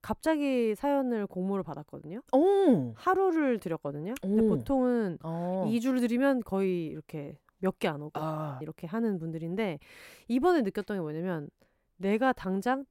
갑자기 사연을 공모를 받았거든요 오! 하루를 드렸거든요 보통은 오. 2주를 드리면 거의 이렇게 몇개안 오고 아. 이렇게 하는 분들인데 이번에 느꼈던 게 뭐냐면 내가 당장